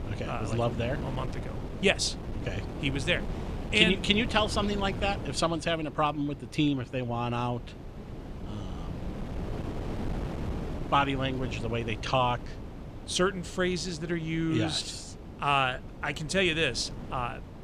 Okay, uh, was like love a, there a month ago? Yes. Okay, he was there. And can you can you tell something like that if someone's having a problem with the team if they want out? Um, body language, the way they talk, certain phrases that are used. Yes. Uh, I can tell you this.